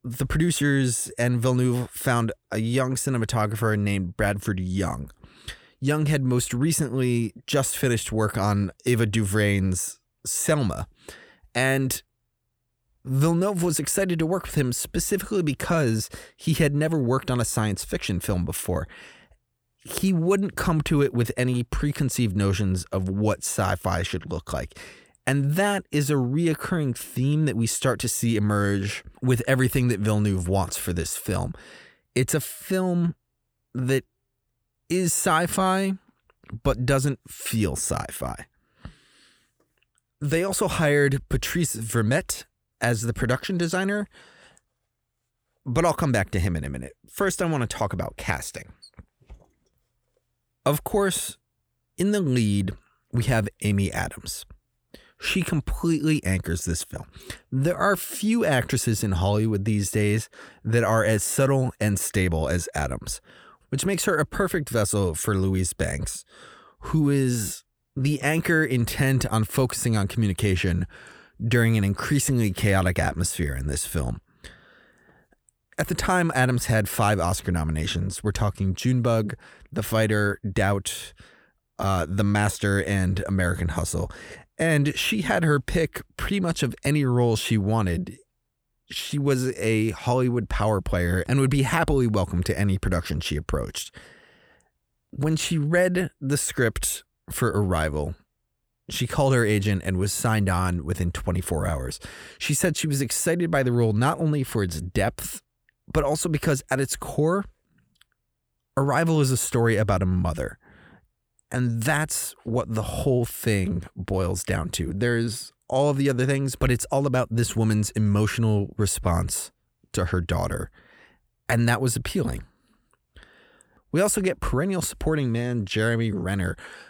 the producers and Villeneuve found a young cinematographer named Bradford Young. Young had most recently just finished work on Eva Duvrain's Selma, and Villeneuve was excited to work with him specifically because he had never worked on a science fiction film before. He wouldn't come to it with any preconceived notions of what sci fi should look like. And that is a recurring theme that we start to see emerge with everything that Villeneuve wants for this film. It's a film that is sci fi, but doesn't feel sci fi. They also hired Patrice Vermette as the production designer, but I'll come back to him in a minute. First, I want to talk about casting. Of course, in the lead, we have Amy Adams. She completely anchors this film. There are few actresses in Hollywood these days that are as subtle and stable as Adams, which makes her a perfect vessel for Louise Banks, who is the anchor intent on focusing on communication during an increasingly chaotic atmosphere in this film. At the time, Adams had five Oscar nominations. We're talking Junebug, The Fighter, Doubt, uh, The Master, and American Hustle. And she had her pick pretty much of any role she wanted. She was a Hollywood power player and would be happily welcome to any production she approached. When she read the script for Arrival, she called her agent and was signed on within 24 hours. She said she was excited by the role not only for its depth, but also because at its core, Arrival is a story about a mother. And that's what the whole thing boils down to. There's all of the other things, but it's all about this woman's emotional response to her daughter. And that was appealing. We also get perennial supporting man Jeremy Renner.